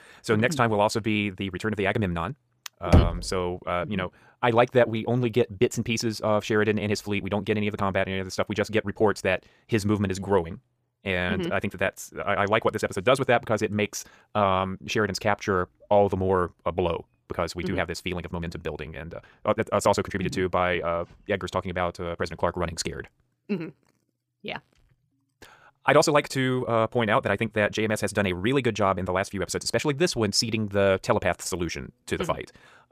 So, mm-hmm. next time will also be the return of the Agamemnon. Um, mm-hmm. So, uh, mm-hmm. you know, I like that we only get bits and pieces of Sheridan and his fleet. We don't get any of the combat and any of the stuff. We just get reports that his movement is growing. And mm-hmm. I think that that's, I, I like what this episode does with that because it makes um, Sheridan's capture all the more a blow because we do mm-hmm. have this feeling of momentum building. And uh, uh, that's also contributed mm-hmm. to by uh, Edgar's talking about uh, President Clark running scared. hmm. Yeah. I'd also like to uh, point out that I think that JMS has done a really good job in the last few episodes, especially this one, seeding the telepath solution to the mm-hmm. fight. Um,